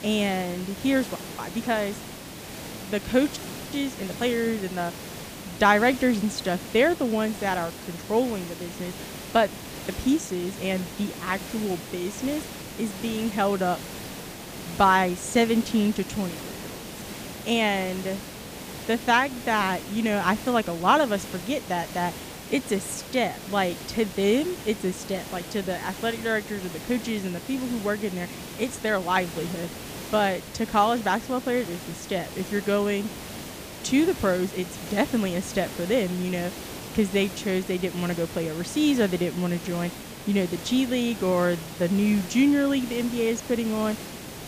and here's why because the coaches and the players and the directors and stuff they're the ones that are controlling the business but the pieces and the actual business is being held up by 17 to 23 year olds and the fact that you know i feel like a lot of us forget that that it's a step like to them it's a step like to the athletic directors and the coaches and the people who work in there it's their livelihood but to college basketball players it's a step if you're going to the pros it's definitely a step for them you know cuz they chose they didn't want to go play overseas or they didn't want to join you know the G League or the new junior league the NBA is putting on